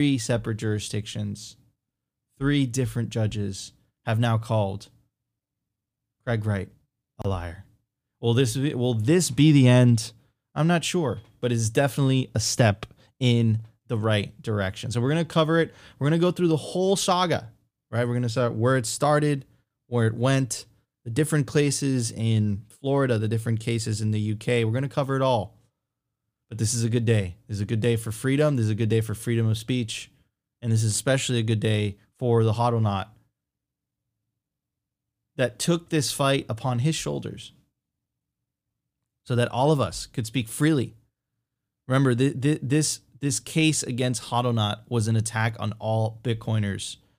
separate jurisdictions, three different judges have now called Craig Wright a liar. Will this be, Will this be the end? I'm not sure, but it's definitely a step in the right direction. So, we're going to cover it. We're going to go through the whole saga, right? We're going to start where it started, where it went the different places in Florida, the different cases in the UK. We're going to cover it all. But this is a good day. This is a good day for freedom. This is a good day for freedom of speech. And this is especially a good day for the knot that took this fight upon his shoulders so that all of us could speak freely. Remember, th- th- this this case against knot was an attack on all bitcoiners